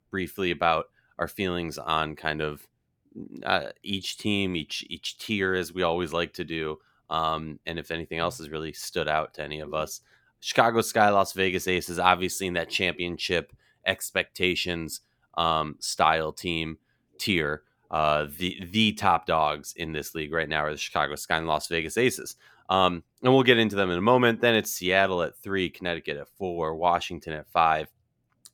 briefly about our feelings on kind of uh, each team, each each tier, as we always like to do. Um, and if anything else has really stood out to any of us. Chicago Sky, Las Vegas Aces, obviously in that championship expectations um, style team tier, uh, the the top dogs in this league right now are the Chicago Sky and Las Vegas Aces, um, and we'll get into them in a moment. Then it's Seattle at three, Connecticut at four, Washington at five,